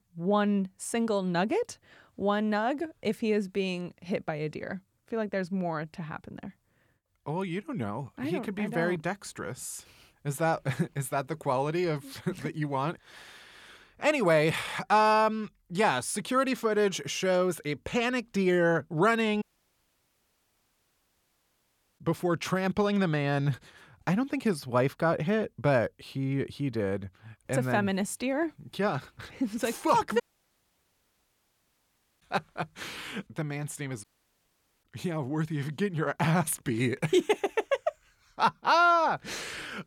one single nugget, one nug if he is being hit by a deer. I feel like there's more to happen there. Oh, you don't know. I he don't, could be very dexterous. Is that is that the quality of that you want? Anyway, um yeah. Security footage shows a panicked deer running before trampling the man. I don't think his wife got hit, but he he did. It's and a feminist deer? Yeah. it's like Fuck <man."> the the man's name is Yeah, worthy of getting your ass